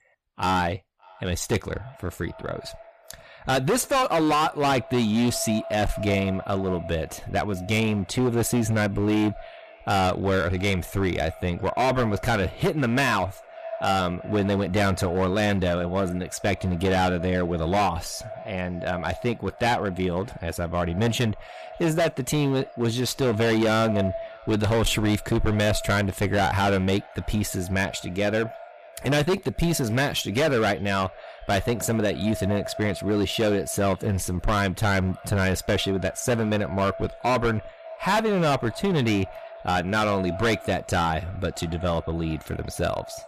I am a stickler for free throws. Uh, this felt a lot like the UCF game a little bit. That was game two of the season, I believe. Uh where the game three, I think where Auburn was kind of hitting the mouth um when they went down to Orlando and wasn't expecting to get out of there with a loss and um, I think what that revealed, as I've already mentioned, is that the team was just still very young and with the whole Sharif Cooper mess trying to figure out how to make the pieces match together and I think the pieces match together right now, but I think some of that youth and inexperience really showed itself in some prime time tonight, especially with that seven minute mark with Auburn having an opportunity. Uh, not only break that tie, but to develop a lead for themselves.